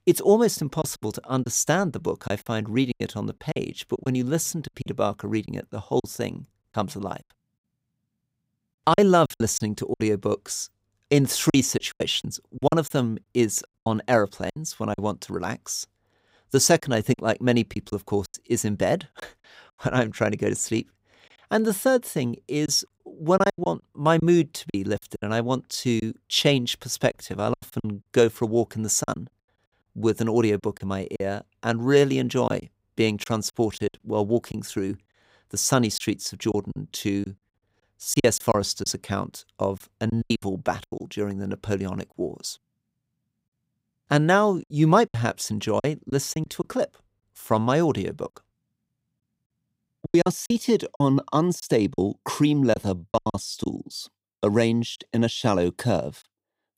it's almost impossible to understand the book I find reading it on the page. But when you listen to Peter Barker reading it, the whole thing comes alive. I love listening to audiobooks in three situations. One of them is on aeroplanes when I want to relax. The second, I think, like many people, of course, is in bed when I'm trying to go to sleep. And the third thing is when I want my mood to be lifted and I want to change perspective. I'll often go for a walk in the sun with an audiobook in my ear and really enjoy being transported while walking through the sunny streets of Jordan to. C.S. Forrester's account of a naval battle during the Napoleonic Wars. And now you might perhaps enjoy listening to a clip from my audiobook. We are seated on unstable cream leather bar stools arranged in a shallow curve.